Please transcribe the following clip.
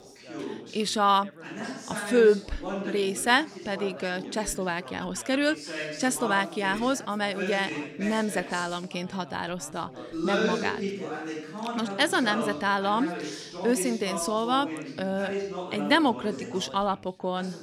és a, a főbb része pedig Csehszlovákiához került. Csehszlovákiához, amely ugye nemzetállamként határozta meg magát. Most ez a nemzetállam, őszintén szólva, egy demokratikus alapokon